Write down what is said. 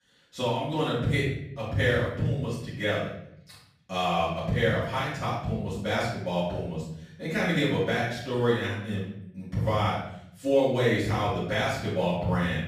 So I'm going to pit. A pair of Pumas together, uh, a pair of high top Pumas, basketball Pumas. They kind of give a backstory and, and provide four ways how the basketball brand